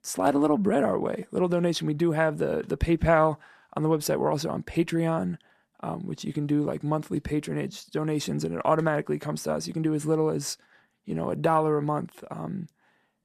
Slide a little bread our way, little donation. We do have the the PayPal on the website. We're also on Patreon. Um, which you can do like monthly patronage donations and it automatically comes to us you can do as little as you know a dollar a month um,